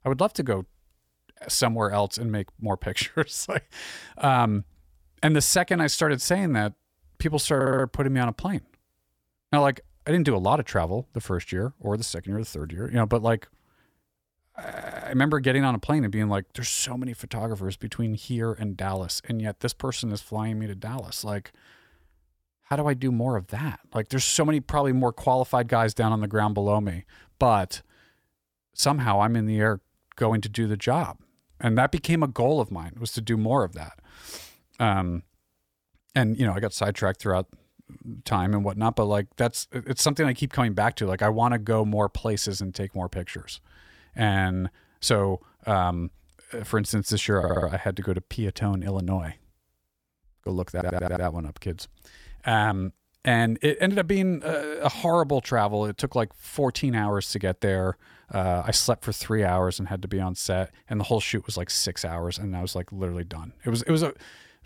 i would love to go Somewhere else and make more pictures. like, um, and the second I started saying that, people started putting me on a plane. Now, like, I didn't do a lot of travel the first year or the second year or the third year, you know, but like, I remember getting on a plane and being like, there's so many photographers between here and Dallas, and yet this person is flying me to Dallas. Like, how do I do more of that? Like, there's so many probably more qualified guys down on the ground below me, but somehow I'm in the air going to do the job. And that became a goal of mine was to do more of that, um, and you know I got sidetracked throughout time and whatnot. But like that's it's something I keep coming back to. Like I want to go more places and take more pictures. And so, um, for instance, this year I had to go to Piatone, Illinois. Go look that one up, kids. Um, and it ended up being a horrible travel. It took like 14 hours to get there. Uh, I slept for three hours and had to be on set. And the whole shoot was like six hours. And I was like, literally done. It was, it was a,